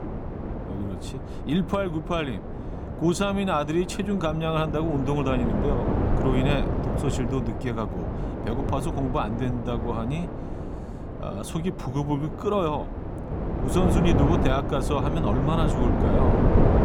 왜 그렇지? 1898님. (고3인) 아들이 체중 감량을 한다고 운동을 다니는데요 그로 인해 독서실도 늦게 가고 배고파서 공부 안 된다고 하니 아, 속이 부글부글 끓어요 우선순위 두고 대학 가서 하면 얼마나 좋을까요